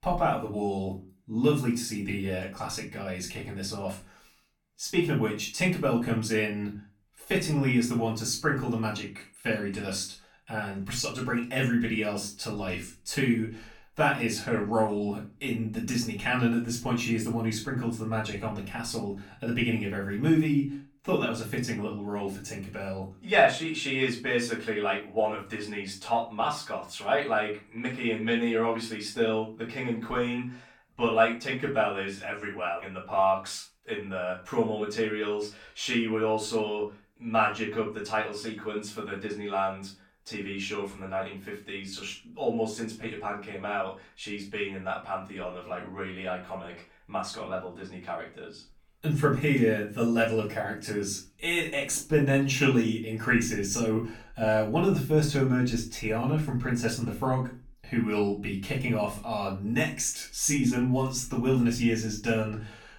pop out of the wall. Lovely to see the uh, classic guys kicking this off. Speaking of which, Tinkerbell comes in fittingly as the one to sprinkle the magic fairy dust and start to bring everybody else to life, too. That is her role in the Disney canon at this point. She is the one who sprinkles the magic on the castle at the beginning of every movie. Thought that was a fitting little role for Tinkerbell. Yeah, she, she is basically like one of Disney's top mascots, right? Like Mickey and Minnie are obviously still the king and queen. But like Tinkerbell is everywhere in the parks, in the promo materials. She would also magic up the title sequence for the Disneyland TV show from the 1950s. So she, almost since Peter Pan came out, she's been in that pantheon of like really iconic mascot-level Disney characters. And from here, the level of characters it exponentially increases. So uh, one of the first to emerge is Tiana from Princess and the Frog. Who will be kicking off our next season? Once the Wilderness Years is done,